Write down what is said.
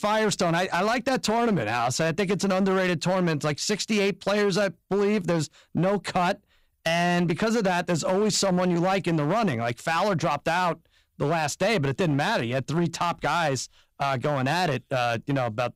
i, I like that tournament house i think it's an underrated tournament it's like 68 players i believe there's no cut and because of that there's always someone you like in the running like fowler dropped out the last day but it didn't matter you had three top guys uh, going at it uh, you know about